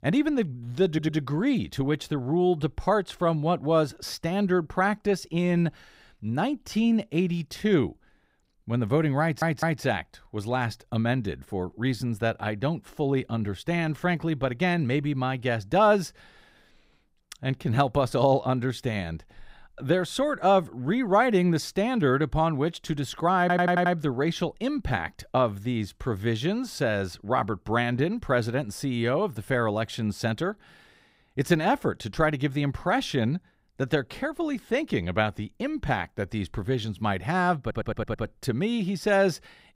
And even the the degree to which the rule departs from what was standard practice in 1982, when the Voting Rights Act was last amended, for reasons that I don't fully understand, frankly, but again, maybe my guess does. And can help us all understand. They're sort of rewriting the standard upon which to describe the racial impact of these provisions, says Robert Brandon, president and CEO of the Fair Elections Center. It's an effort to try to give the impression that they're carefully thinking about the impact that these provisions might have, but to me, he says,